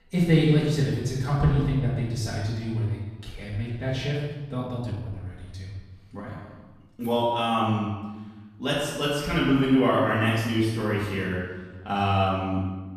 if they like you said if it's a company thing that they decide to do where they can make that shift they'll, they'll do it when they're ready to right well um let's let's kind of move into our, our next news story here um